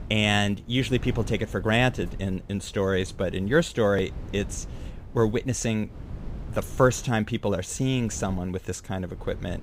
and usually people take it for granted in in stories, but in your story it's we're witnessing the first time people are seeing someone with this kind of equipment